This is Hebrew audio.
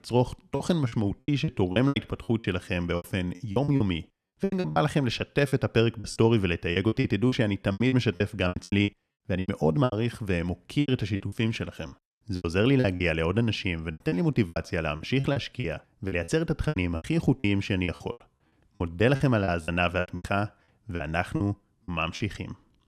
תוכן משמעותי שתורם להתפתחות שלכם באופן יומיומי. ואם גם בא לכם לשתף את הפרק בסטורי ולתייג אותי, תדעו שאני תמיד משתף גם אצלי, ואני מאוד מעריך ומוקיר את השיתופים שלכם. זה עוזר לי להגיע לעוד אנשים ונותן לי מוטיבציה להמשיך להשקיע ולייצר את התכנים הכי איכותיים שאני יכול. מודה לכם על ההאזנה והתמיכה, ואנחנו ממשיכים.